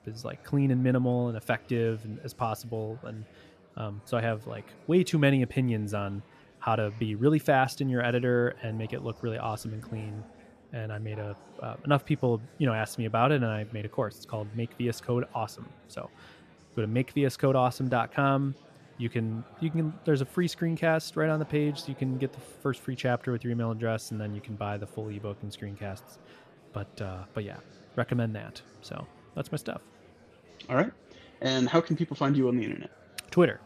as like clean and minimal and effective and as possible and um, so i have like way too many opinions on how to be really fast in your editor and make it look really awesome and clean and i made a um, enough people you know asked me about it and i made a course it's called make vs code awesome so go to makevscodeawesome.com you can you can, there's a free screencast right on the page so you can get the first free chapter with your email address and then you can buy the full ebook and screencasts but uh, but yeah recommend that so that's my stuff all right and how can people find you on the internet twitter